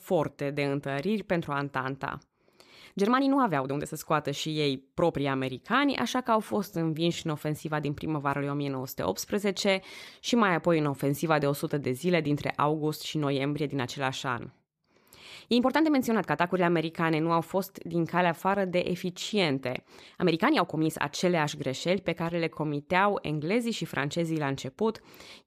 foarte de întăriri pentru Antanta. Germanii nu aveau de unde să scoată și ei proprii americani, așa că au fost învinși în ofensiva din primăvară lui 1918 și mai apoi în ofensiva de 100 de zile dintre august și noiembrie din același an. E important de menționat că atacurile americane nu au fost din calea afară de eficiente. Americanii au comis aceleași greșeli pe care le comiteau englezii și francezii la început,